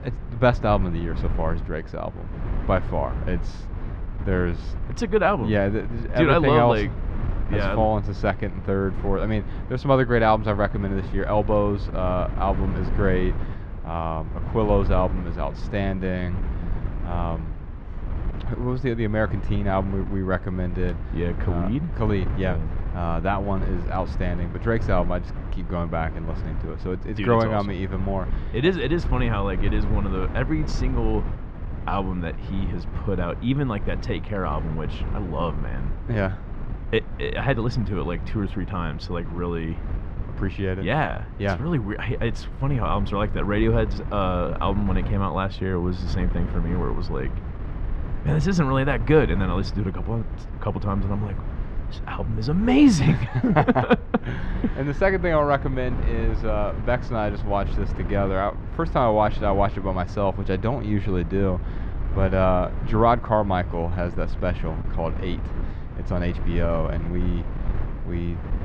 it's the best album of the year so far is Drake's album by far. It's there's it's a good album. Yeah, dude, I love has yeah. fallen to second and third, fourth. I mean, there's some other great albums I've recommended this year. Elbow's uh, album is great. Um, Aquillo's album is outstanding. Mm-hmm. Um, what was the the American Teen album we, we recommended? Yeah, Khalid? Uh, Khalid, yeah. yeah. Uh, that one is outstanding. But Drake's album, I just keep going back and listening to it. So it, it's, it's Dude, growing it's awesome. on me even more. It is. It is funny how, like, it is one of the every single album that he has put out, even like that Take Care album, which I love, man. Yeah. It, it, I had to listen to it like two or three times to like really appreciate it. Yeah, yeah, it's really weird. I, it's funny how albums are like that. Radiohead's uh, album when it came out last year was the same thing for me, where it was like, "Man, this isn't really that good." And then I listened to it a couple a couple times, and I'm like, "This album is amazing." and the second thing I'll recommend is uh, Bex and I just watched this together. I, first time I watched it, I watched it by myself, which I don't usually do. But uh, Gerard Carmichael has that special called Eight. It's on HBO, and we we